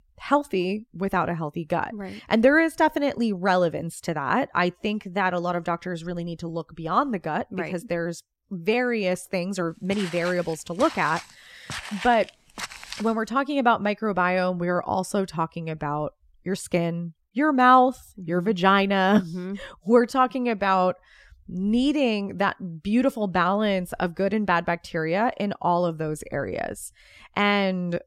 healthy without a healthy gut right. and there is definitely relevance to that i think that a lot of doctors really need to look beyond the gut because right. there's various things or many variables to look at but when we're talking about microbiome we're also talking about your skin Your mouth, your vagina. Mm -hmm. We're talking about needing that beautiful balance of good and bad bacteria in all of those areas. And